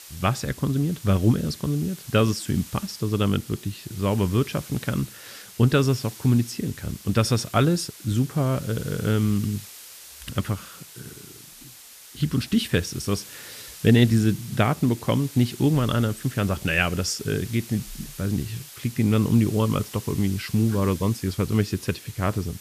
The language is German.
was er konsumiert, warum er es konsumiert, dass es zu ihm passt, dass er damit wirklich sauber wirtschaften kann und dass er es auch kommunizieren kann. Und dass das alles super äh, einfach. Äh, Hieb- und stichfest ist, dass, wenn er diese Daten bekommt, nicht irgendwann einer in fünf Jahren sagt: Naja, aber das äh, geht, weiß ich nicht, fliegt ihm dann um die Ohren, weil es doch irgendwie war oder sonstiges, weil es irgendwelche Zertifikate